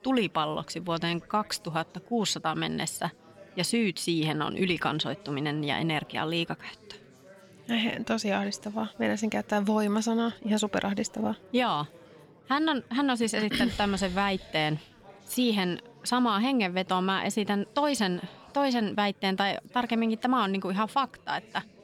tulipalloksi vuoteen 2600 mennessä ja syyt siihen on ylikansoittuminen ja energian liikakäyttö. Äh, tosi ahdistavaa. Meidän käyttää voimasana. Ihan superahdistavaa. Joo. Hän on, hän on, siis esittänyt tämmöisen väitteen siihen samaan hengenvetoon. Mä esitän toisen, toisen, väitteen, tai tarkemminkin tämä on niin kuin ihan fakta, että,